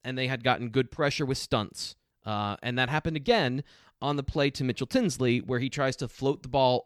and they had gotten good pressure with stunts. Uh, and that happened again on the play to Mitchell Tinsley where he tries to float the ball